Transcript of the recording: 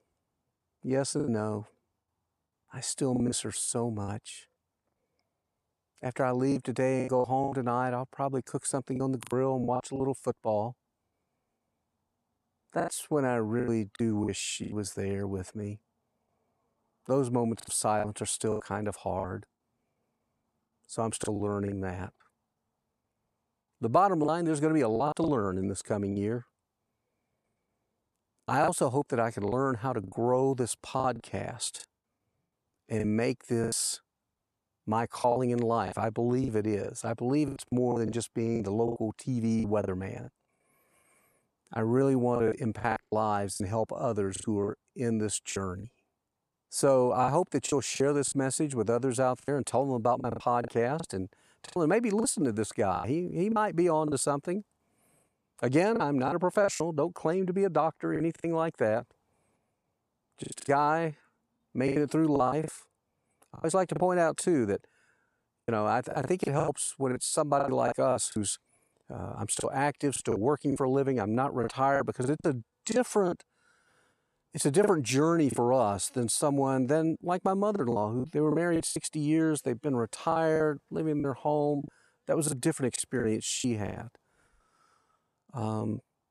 Yes and no. I still miss her so much. After I leave today and go home tonight, I'll probably cook something on the grill and watch a little football. That's when I really do wish she was there with me. Those moments of silence are still kind of hard. So I'm still learning that. The bottom line there's going to be a lot to learn in this coming year. I also hope that I can learn how to grow this podcast and make this my calling in life. I believe it is. I believe it's more than just being the local TV weatherman i really want to impact lives and help others who are in this journey so i hope that you'll share this message with others out there and tell them about my podcast and tell them maybe listen to this guy he, he might be on to something again i'm not a professional don't claim to be a doctor or anything like that just a guy making it through life i always like to point out too that you know i, th- I think it helps when it's somebody like us who's uh, I'm still active, still working for a living. I'm not retired because it's a different it's a different journey for us than someone than like my mother-in-law who they were married 60 years, they've been retired, living in their home. That was a different experience she had. Um,